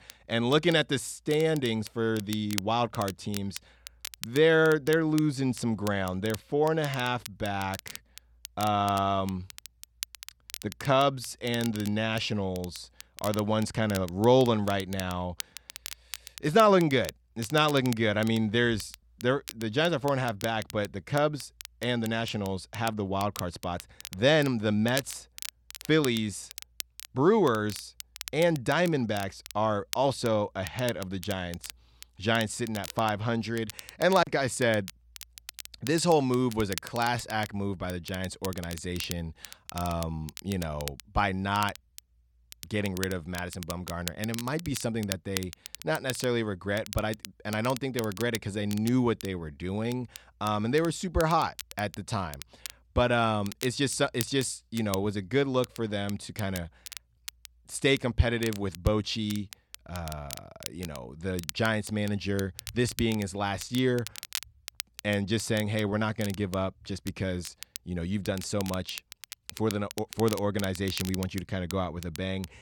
And looking at the standings for the wildcard teams, they're they're losing some ground. They're four and a half back. Um, the Cubs and the Nationals are the ones kind of rolling right now. It's not looking good. It's not looking good. I mean, there's the Giants are four and a half back, but the Cubs and the Nationals have the wild card spots. Then the Mets, Phillies, Brewers, and Diamondbacks are also ahead of the Giants. Giants sitting at 500, and like I said, this whole move was a class act move by the Giants organization. Um, you know, by not getting rid of Madison Bumgarner, and it might be something that they not necessarily regret, but I and I don't think they regret it because they knew what they were doing, um, and they were super hot at the time. But um, it's just it's just you know it was a good look for them to kind of stay competitive with Bochi uh, You know the Giants' manager, this being his last year, and just saying, "Hey, we're not going to give up just because you know you've done so much for the for the organization. We want you to kind of go out with a bang."